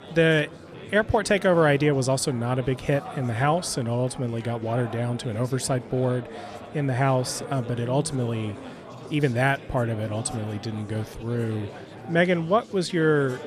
the Airport takeover idea was also not a big hit in the House and ultimately got watered down to an oversight board in the House. Uh, but it ultimately, even that part of it, ultimately didn't go through. Megan, what was your